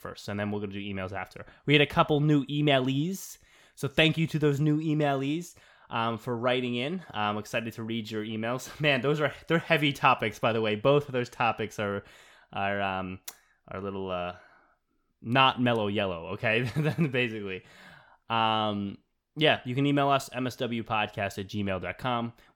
first, and then we're gonna do emails after. We had a couple new emailies, so thank you to those new emailies. Um, for writing in. I'm excited to read your emails. Man, those are they're heavy topics, by the way. Both of those topics are are um are a little uh not mellow yellow, okay? Basically. Um yeah, you can email us mswpodcast at gmail.com.